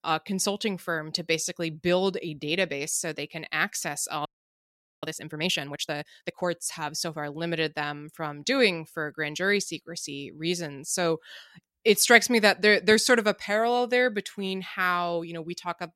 a consulting firm to basically build a database so they can access all this information which the the courts have so far limited them from doing for grand jury secrecy reasons so it strikes me that there, there's sort of a parallel there between how you know we talk a,